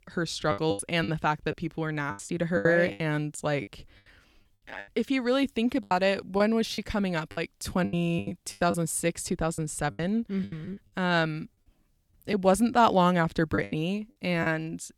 her struggles and the fact that people were nasty to her. Right. And, like, if you really think about it, when was she coming up? Like, 20, 2006, 2007? Mm-hmm. Um, it wasn't that long after Brittany And